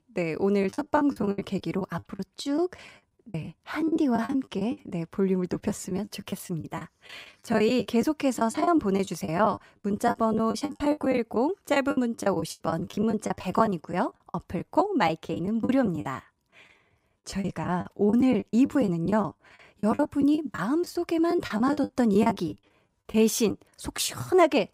네 오늘 첫 방송을 계기로 앞으로 쭉. 네. 한디와 함께 네, 볼륨을 높였으면 좋겠습니다. 저희 계속해서 사연 보내주세요. 문자번호 샵8910, 짧은 문자 50원, 긴 문자 100원이고요. 어플콩, 마이케이는 무료입니다. 저희가 오늘 2부에는요. 여러분이 마음속에만 담아뒀던 이야기 대신 속 시원하게